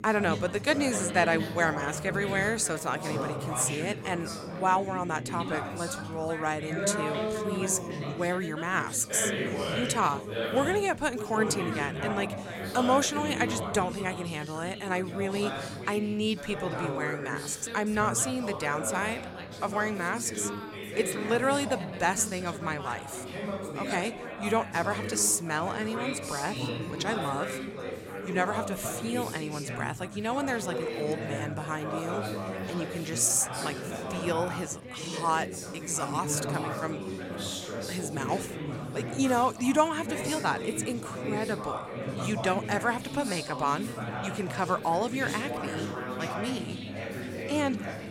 I don't know. But the good news is that I wear a mask everywhere. So it's not like anybody can see it. And while we're on that topic, let's roll right into please wear your masks. Utah, we're going to get put in quarantine again. And like emotionally, I just don't think I can handle it. And I really, I need people to be wearing masks. I'm not seeing the downside. Of wearing masks, it's literally the best thing of my life. Okay. You don't ever have to smell anyone's breath, which I love. You never have to feel anyone's breath. Like, you know, when there's like an old man behind you and you can just like feel his hot exhaust coming from his mouth? Like, you know, you don't have to feel that. It's incredible. You don't ever have to put makeup on. You can cover all of your acne like me. And